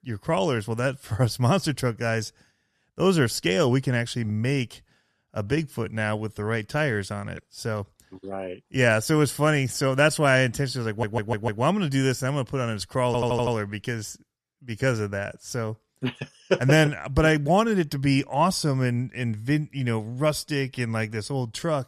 your crawlers. Well, that for us monster truck guys, those are scale. We can actually make a Bigfoot now with the right tires on it. So. Right. Yeah. So it was funny. So that's why I intentionally was like, "Well, I'm going to do this. And I'm going to put on his crawler because because of that." So, and then, but I wanted it to be awesome and and you know rustic and like this old truck.